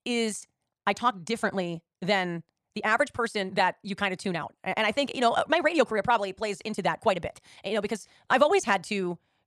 is I talk differently than the average person that you kind of tune out. And I think, you know, uh, my radio career probably plays into that quite a bit, you know, because I've always had to